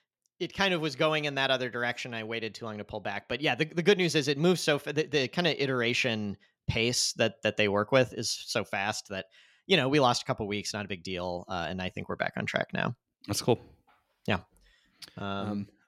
it kind of was going in that other direction i waited too long to pull back but yeah the, the good news is it moves so far the, the kind of iteration pace that, that they work with is so fast that you know we lost a couple of weeks not a big deal uh, and i think we're back on track now that's cool yeah um